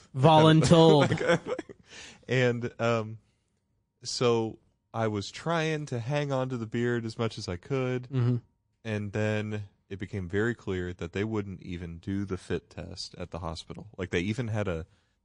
Voluntold. and um, so I was trying to hang on to the beard as much as I could. Mm-hmm. And then it became very clear that they wouldn't even do the fit test at the hospital. Like they even had a